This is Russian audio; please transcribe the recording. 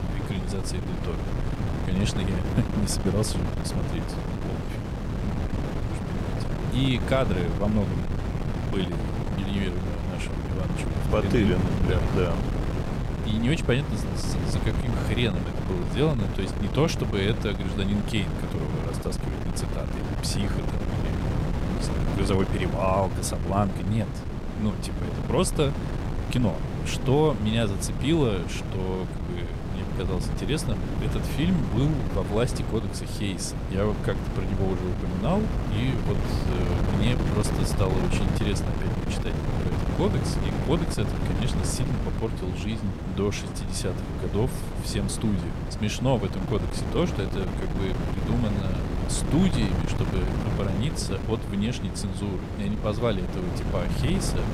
экранизацией Дель Торо. Конечно, я не собирался же смотреть полный фильм. Ну, вы же понимаете. И кадры во многом были Гильевером нашим Ивановичем повторены. Потылены прям, да. да. И не очень понятно, за каким хреном это было сделано. То есть не то, чтобы это гражданин Кейн, которого растаскивать на цитаты, или психа, там, или не знаю, грузовой перевал, «Касабланка». Нет. Ну, типа, это просто кино. Что меня зацепило, что как бы мне показалось интересным, этот фильм был во власти кодекса Хейса. Я как-то про него уже упоминал, и вот э, мне просто стало очень интересно опять почитать про этот кодекс. И кодекс этот, конечно, сильно попортил жизнь до 60-х годов всем студиям. Смешно в этом кодексе то, что это как бы придумано студиями, чтобы оборониться от внешней цензуры. И они позвали этого типа Хейса,